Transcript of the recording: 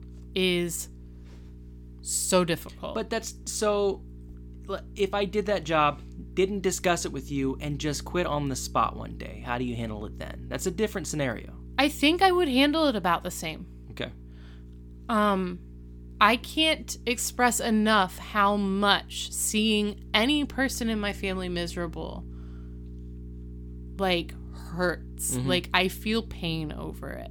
is so difficult. But that's so if i did that job didn't discuss it with you and just quit on the spot one day how do you handle it then that's a different scenario i think i would handle it about the same okay um i can't express enough how much seeing any person in my family miserable like hurts mm-hmm. like i feel pain over